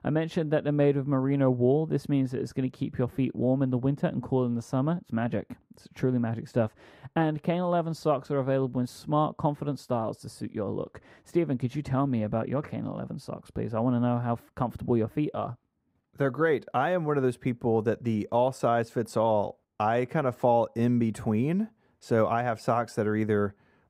I mentioned that they're made of merino wool. This means that it's going to keep your feet warm in the winter and cool in the summer. It's magic. It's truly magic stuff. And Kane 11 socks are available in smart, confident styles to suit your look. Stephen, could you tell me about your Kane 11 socks, please? I want to know how comfortable your feet are. They're great. I am one of those people that the all size fits all, I kind of fall in between. So I have socks that are either